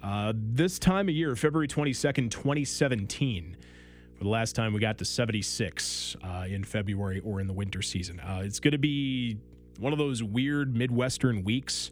this time of year, February 22nd, 2017, for the last time we got to 76 uh, in February or in the winter season. Uh, it's going to be. One of those weird Midwestern weeks